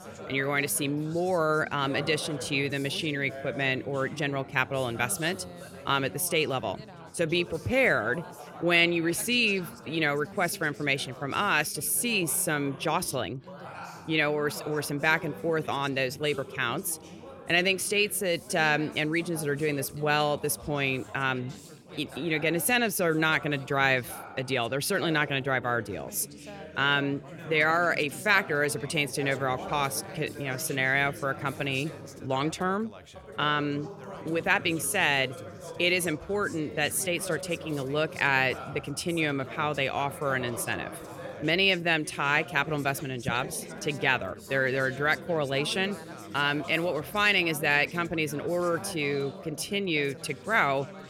and you're going to see more um, addition to the machinery equipment or general capital investment um, at the state level so be prepared when you receive you know requests for information from us to see some jostling you know or, or some back and forth on those labor counts and i think states that um, and regions that are doing this well at this point um, you, you know again incentives are not going to drive a deal they're certainly not going to drive our deals um, they are a factor as it pertains to an overall cost you know, scenario for a company long term um, with that being said it is important that states start taking a look at the continuum of how they offer an incentive many of them tie capital investment and jobs together they're, they're a direct correlation um, and what we're finding is that companies, in order to continue to grow,